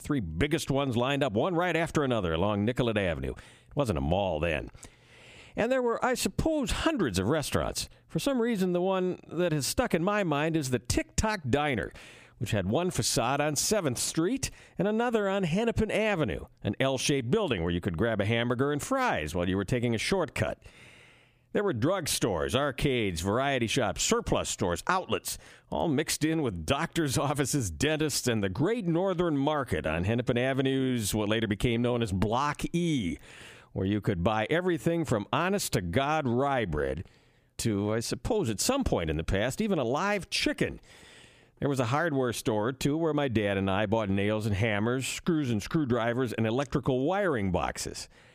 three biggest ones lined up one right after another along Nicollet Avenue. It wasn't a mall then, and there were, I suppose, hundreds of restaurants. For some reason, the one that has stuck in my mind is the Tick Tock Diner, which had one facade on Seventh Street and another on Hennepin Avenue. An L-shaped building where you could grab a hamburger and fries while you were taking a shortcut. There were drug stores, arcades, variety shops, surplus stores, outlets, all mixed in with doctors' offices, dentists, and the Great Northern Market on Hennepin Avenue's what later became known as Block E, where you could buy everything from honest to God rye bread to, I suppose at some point in the past, even a live chicken. There was a hardware store, too, where my dad and I bought nails and hammers, screws and screwdrivers, and electrical wiring boxes.